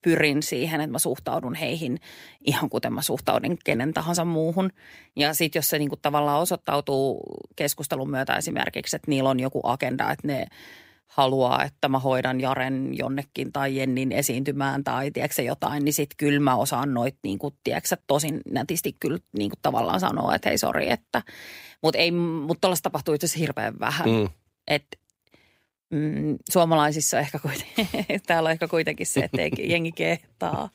pyrin siihen, että mä suhtaudun heihin ihan kuten mä suhtaudun kenen tahansa muuhun. Ja sitten jos se niin tavallaan osoittautuu keskustelun myötä esimerkiksi, että niillä on joku agenda, että ne haluaa, että mä hoidan Jaren jonnekin tai Jennin esiintymään tai tiedätkö jotain, niin sit kyllä mä osaan noit niin kuin, tosin nätisti kyllä niin tavallaan sanoa, et, hei, sorry, että hei sori, että, mutta ei, mut tapahtuu itse asiassa hirveän vähän, mm. Et, mm, suomalaisissa ehkä kuitenkin, täällä on ehkä kuitenkin se, että jengi kehtaa.